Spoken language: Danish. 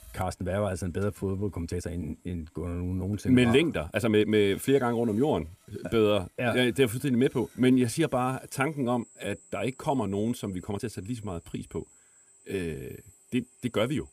Carsten Wehr var altså en bedre fodboldkommentator end Gunnar nogen nogensinde. Med var. længder, altså med, med flere gange rundt om jorden. Ja. Bedre. Ja. Det har jeg fuldstændig med på. Men jeg siger bare, at tanken om, at der ikke kommer nogen, som vi kommer til at sætte lige så meget pris på... Øh... Det, det gør vi jo.